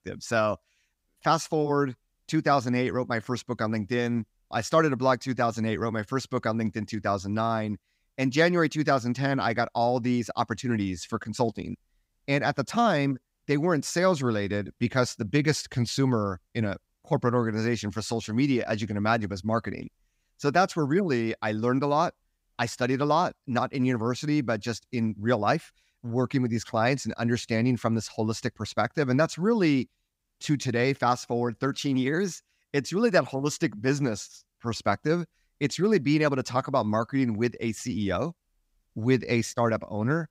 so fast forward 2008 wrote my first book on linkedin i started a blog 2008 wrote my first book on linkedin 2009 in january 2010 i got all these opportunities for consulting and at the time they weren't sales related because the biggest consumer in a corporate organization for social media as you can imagine was marketing so that's where really i learned a lot I studied a lot, not in university, but just in real life, working with these clients and understanding from this holistic perspective. And that's really to today, fast forward 13 years, it's really that holistic business perspective. It's really being able to talk about marketing with a CEO, with a startup owner